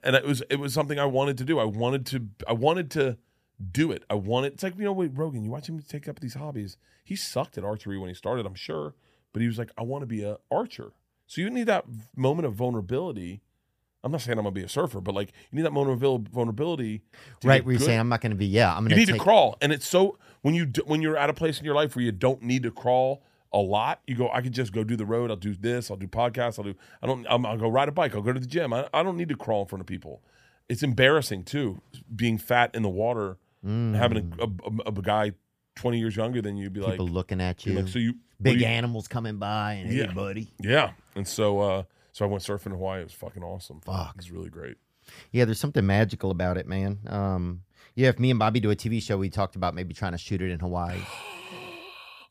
and it was it was something I wanted to do I wanted to I wanted to do it I wanted it's like you know wait Rogan you watch him take up these hobbies he sucked at archery when he started I'm sure but he was like I want to be an archer so you need that moment of vulnerability I'm not saying I'm gonna be a surfer but like you need that moment of vulnerability you right where good, you're saying, I'm not gonna be yeah I'm gonna you need take- to crawl and it's so when you when you're at a place in your life where you don't need to crawl a lot you go I could just go do the road I'll do this I'll do podcasts I'll do I don't I'll, I'll go ride a bike I'll go to the gym I, I don't need to crawl in front of people it's embarrassing too being fat in the water mm. and having a a, a a guy 20 years younger than you be people like looking at you, like, so you big you? animals coming by and yeah buddy yeah and so uh so I went surfing in Hawaii it was fucking awesome Fuck. it's really great yeah there's something magical about it man um yeah if me and Bobby do a TV show we talked about maybe trying to shoot it in Hawaii